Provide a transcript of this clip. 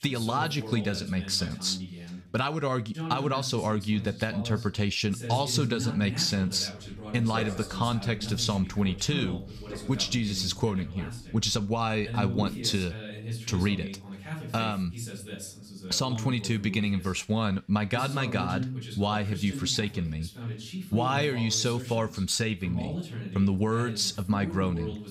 theologically doesn't make sense. But I would argue. I would also argue that that interpretation also doesn't make sense in light of the context of Psalm 22, which Jesus is quoting here. Which is why I want to, to read it. Um, Psalm 22, beginning in verse one: My God, my God, why have you forsaken me? Why are you so far from saving me from the words of my groaning? O